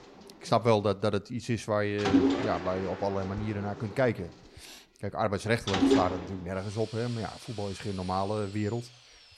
ik snap wel dat, dat het iets is waar je, ja, waar je op allerlei manieren naar kunt kijken. Kijk, arbeidsrechtelijk slaat dat natuurlijk nergens op. Hè? Maar ja, voetbal is geen normale wereld.